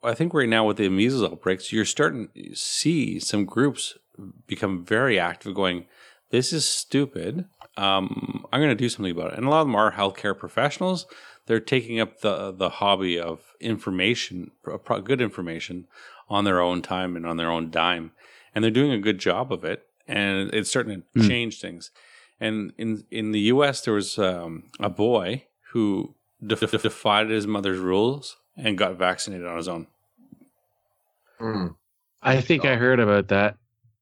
I think right now with the measles outbreaks, you're starting to see some groups become very active, going, "This is stupid. Um, I'm going to do something about it." And a lot of them are healthcare professionals. They're taking up the the hobby of information, good information, on their own time and on their own dime, and they're doing a good job of it. And it's starting to mm-hmm. change things and in in the US there was um, a boy who defied his mother's rules and got vaccinated on his own. Mm. I, I think saw. I heard about that.